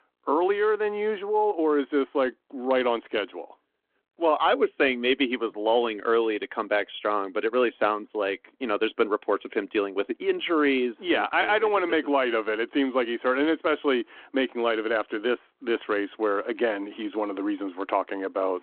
earlier than usual or is this like right on schedule well i was saying maybe he was lulling early to come back strong but it really sounds like you know there's been reports of him dealing with injuries yeah I, I don't like want to make light is, of it it seems like he's hurt and especially making light of it after this this race where again he's one of the reasons we're talking about